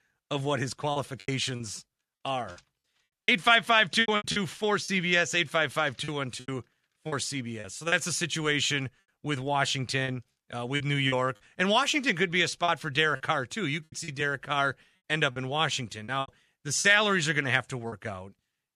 of what his qualifications are. Eight five five two one two four CBS. Eight five five two one two four CBS. So that's the situation with Washington, uh, with New York, and Washington could be a spot for Derek Carr too. You could see Derek Carr end up in Washington. Now the salaries are going to have to work out.